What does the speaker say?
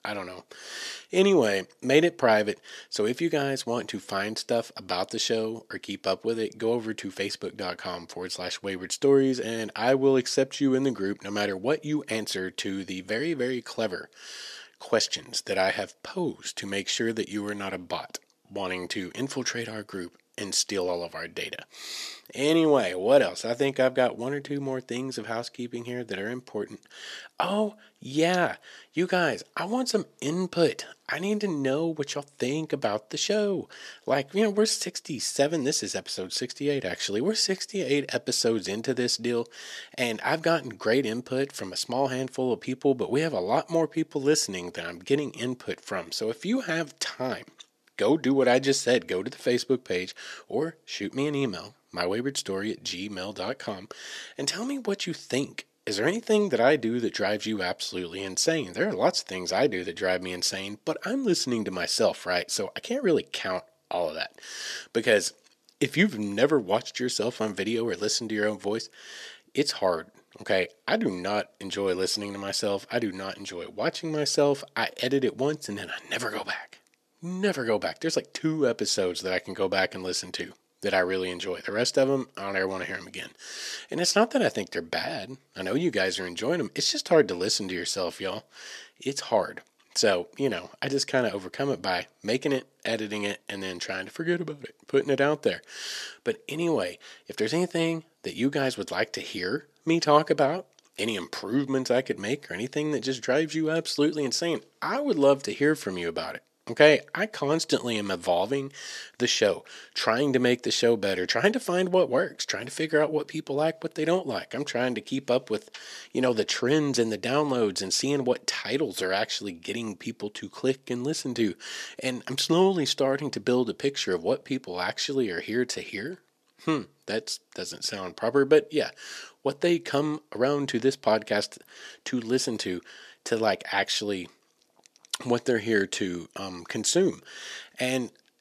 I don't know. Anyway, made it private. So if you guys want to find stuff about the show or keep up with it, go over to facebook.com forward slash wayward stories and I will accept you in the group no matter what you answer to the very, very clever questions that I have posed to make sure that you are not a bot wanting to infiltrate our group and steal all of our data. Anyway, what else? I think I've got one or two more things of housekeeping here that are important. Oh, yeah. You guys, I want some input. I need to know what y'all think about the show. Like, you know, we're 67. This is episode 68, actually. We're 68 episodes into this deal. And I've gotten great input from a small handful of people, but we have a lot more people listening than I'm getting input from. So if you have time, go do what I just said go to the Facebook page or shoot me an email, mywaywardstory at gmail.com, and tell me what you think. Is there anything that I do that drives you absolutely insane? There are lots of things I do that drive me insane, but I'm listening to myself, right? So I can't really count all of that because if you've never watched yourself on video or listened to your own voice, it's hard. Okay. I do not enjoy listening to myself. I do not enjoy watching myself. I edit it once and then I never go back. Never go back. There's like two episodes that I can go back and listen to. That I really enjoy. The rest of them, I don't ever want to hear them again. And it's not that I think they're bad. I know you guys are enjoying them. It's just hard to listen to yourself, y'all. It's hard. So, you know, I just kind of overcome it by making it, editing it, and then trying to forget about it, putting it out there. But anyway, if there's anything that you guys would like to hear me talk about, any improvements I could make, or anything that just drives you absolutely insane, I would love to hear from you about it. Okay, I constantly am evolving the show, trying to make the show better, trying to find what works, trying to figure out what people like, what they don't like. I'm trying to keep up with, you know, the trends and the downloads and seeing what titles are actually getting people to click and listen to, and I'm slowly starting to build a picture of what people actually are here to hear. Hmm, that doesn't sound proper, but yeah, what they come around to this podcast to listen to, to like actually. What they're here to um, consume. And